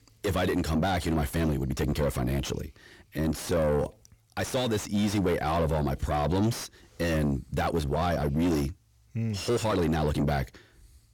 if I didn't come back, you know, my family would be taken care of financially. And so I saw this easy way out of all my problems. And that was why I really Hmm. wholeheartedly now looking back,